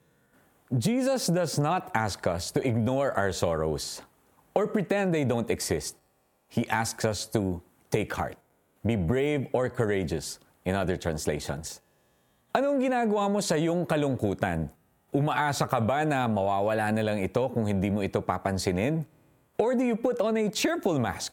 jesus does not ask us to ignore our sorrows or pretend they don't exist he asks us to take heart be brave or courageous in other translations anong ginagawa mo sa yung kalungkutan umaasa ka ba na mawawala na lang ito kung hindi mo ito papansinin or do you put on a cheerful